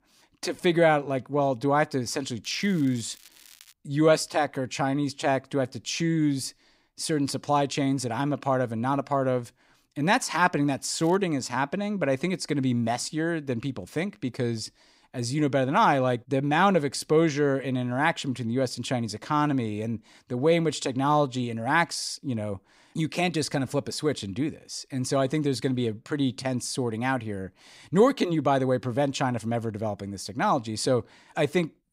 To figure out, like, well, do I have to essentially choose US tech or Chinese tech? Do I have to choose certain supply chains that I'm a part of and not a part of? And that's happening, that sorting is happening, but I think it's going to be messier than people think because as you know better than i like the amount of exposure and interaction between the us and chinese economy and the way in which technology interacts you know you can't just kind of flip a switch and do this and so i think there's going to be a pretty tense sorting out here nor can you by the way prevent china from ever developing this technology so i think